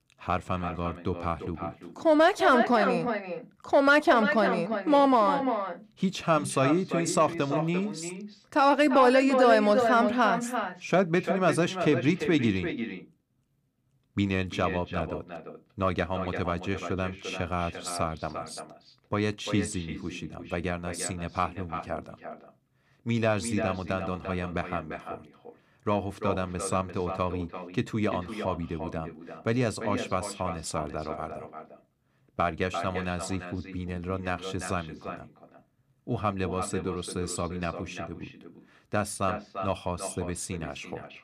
حرفم انگار دو پهلو بود کمکم کنین کمکم کنین مامان هیچ همسایه‌ای تو این ساختمون نیست طبقه بالای دائم الخمر هست شاید بتونیم ازش کبریت بگیریم بینل جواب نداد ناگه متوجه شدم چقدر سردم است باید چیزی میپوشیدم. وگرنه سینه پهلو می کردم می لرزیدم و دندانهایم به هم میخورد. راه افتادم به سمت اتاقی که توی آن خوابیده بودم ولی از آشپزخانه سر در آوردم برگشتم و نزدیک بود بینل را نقش زمین کنم او هم لباس درست و حسابی نپوشیده بود دستم ناخواسته به سینش خورد